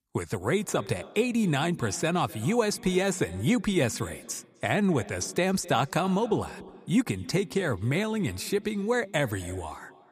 With rates up to 89% off USPS and UPS rates. And with the Stamps.com mobile app, you can take care of mailing and shipping wherever you are.